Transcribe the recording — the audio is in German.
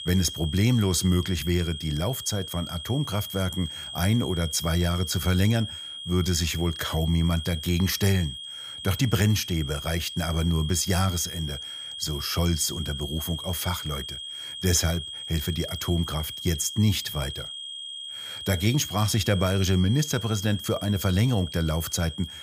wenn es problemlos möglich wäre, die Laufzeit von Atomkraftwerken ein oder zwei Jahre zu verlängern, würde sich wohl kaum jemand dagegen stellen. Doch die Brennstäbe reichten aber nur bis Jahresende, so Scholz unter Berufung auf Fachleute. Deshalb helfe die Atomkraft jetzt nicht weiter. Dagegen sprach sich der bayerische Ministerpräsident für eine Verlängerung der Laufzeiten